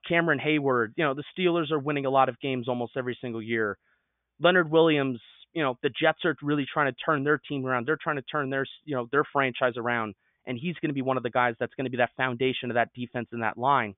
Cameron Hayward, you know, the Steelers are winning a lot of games almost every single year. Leonard Williams, you know, the jets are really trying to turn their team around. They're trying to turn their, you know, their franchise around. And he's going to be one of the guys that's going to be that foundation of that defense in that line.